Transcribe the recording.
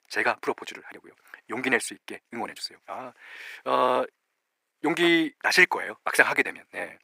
제가 프로포즈를 하려고요. 용기 낼수 있게 응원해 주세요. 아, 어, 용기 나실 거예요. 막상 하게 되면. 네.